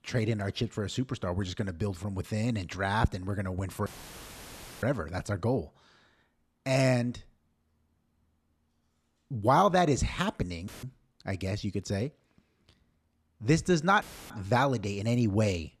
trade in our chip for a superstar we're just going to build from within and draft and we're going to win forever that's our goal and while that is happening i guess you could say this does not validate in any way